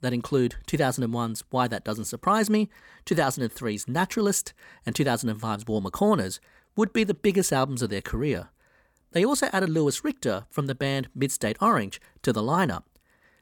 that include 2001's Why That Doesn't Surprise Me, 2003's Naturalist, and 2005's Warmer Corners would be the biggest albums of their career. They also added Lewis Richter from the band Midstate Orange to the lineup.